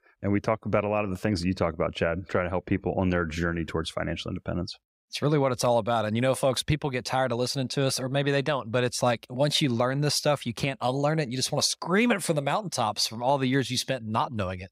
and we talk about a lot of the things that you talk about, Chad, trying to help people on their journey towards financial independence. It's really what it's all about, and you know, folks. People get tired of listening to us, or maybe they don't. But it's like once you learn this stuff, you can't unlearn it. You just want to scream it from the mountaintops from all the years you spent not knowing